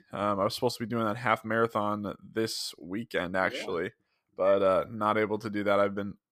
I was supposed to be doing that half marathon this weekend actually. Yeah. But uh not able to do that. I've been